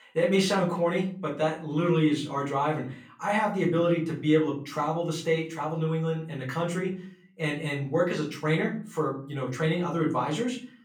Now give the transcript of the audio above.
that may sound corny, but that literally is our drive. And I have the ability to be able to travel the state, travel New England and the country and, and work as a trainer for, you know, training other advisors.